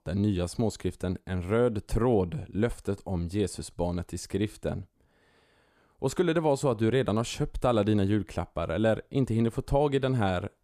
den nya småskriften ”En röd tråd Löftet om Jesusbarnet i skriften”. Och skulle det vara så att du redan har köpt alla dina julklappar, eller inte hinner få tag i den här